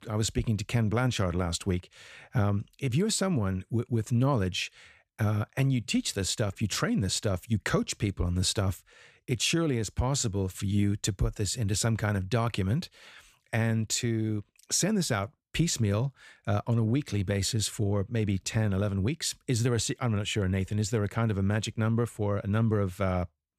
I was speaking to ken blanchard last week um, if you're someone w- with knowledge uh, and you teach this stuff, you train this stuff, you coach people on this stuff, it surely is possible for you to put this into some kind of document and to send this out piecemeal uh, on a weekly basis for maybe 10, 11 weeks. Is there a, I'm not sure, Nathan, is there a kind of a magic number for a number of uh,